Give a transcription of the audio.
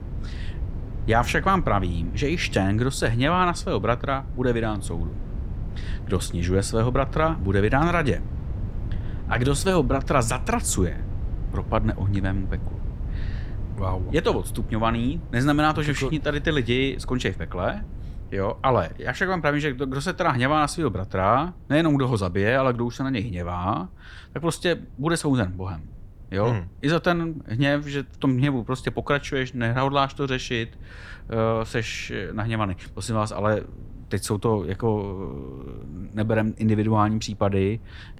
Já však vám pravím, že iž ten, kdo se hněvá na svého bratra, bude vydán soudu. Kdo snižuje svého bratra, bude vydán radě. A kdo svého bratra zatracuje, propadne ohnivému peklu. Wow. Je to odstupňovaný, neznamená to, že všichni tady ty lidi skončí v pekle, jo, ale já však vám pravím, že kdo, kdo se teda hněvá na svého bratra, nejenom kdo ho zabije, ale kdo už se na něj hněvá, tak prostě bude souzen Bohem, jo. Hmm. I za ten hněv, že v tom hněvu prostě pokračuješ, nehodláš to řešit, jseš uh, nahněvaný. Prosím vás, ale teď jsou to jako neberem individuální případy,